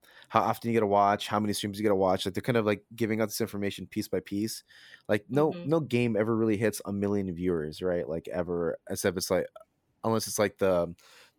how often you get to watch, how many streams you get to watch. Like they're kind of like giving out this information piece by piece. Like no, mm-hmm. no game ever really hits a million viewers, right? Like ever, except if it's like unless it's like the